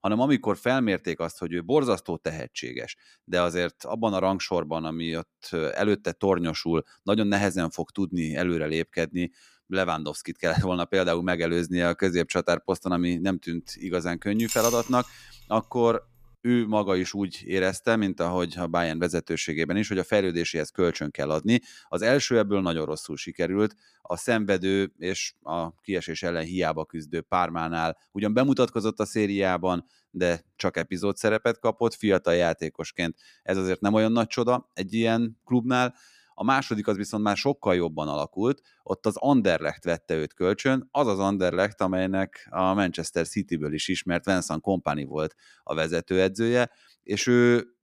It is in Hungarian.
hanem amikor felmérték azt, hogy ő borzasztó tehetséges, de azért abban a rangsorban, ami ott előtte tornyosul, nagyon nehezen fog tudni előre lépkedni, Lewandowski-t kellett volna például megelőzni a középcsatárposzton, ami nem tűnt igazán könnyű feladatnak, akkor ő maga is úgy érezte, mint ahogy a Bayern vezetőségében is, hogy a fejlődéséhez kölcsön kell adni. Az első ebből nagyon rosszul sikerült. A szenvedő és a kiesés ellen hiába küzdő Pármánál ugyan bemutatkozott a szériában, de csak epizód szerepet kapott, fiatal játékosként. Ez azért nem olyan nagy csoda egy ilyen klubnál a második az viszont már sokkal jobban alakult, ott az Anderlecht vette őt kölcsön, az az Anderlecht, amelynek a Manchester City-ből is ismert Vincent Kompany volt a vezetőedzője, és ő